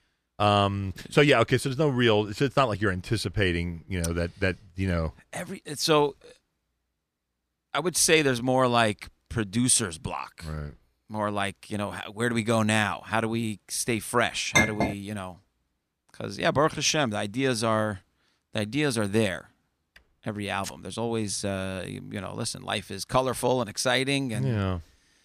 Um so yeah, okay, so there's no real so it's not like you're anticipating, you know, that that, you know, every so I would say there's more like producers block. Right more like you know where do we go now how do we stay fresh how do we you know cuz yeah baruch hashem the ideas are the ideas are there every album there's always uh, you know listen life is colorful and exciting and yeah.